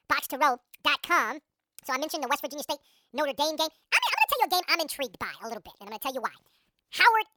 box to row.com so i mentioned the west virginia state notre dame game I'm, in, I'm gonna tell you a game i'm intrigued by a little bit and i'm gonna tell you why howard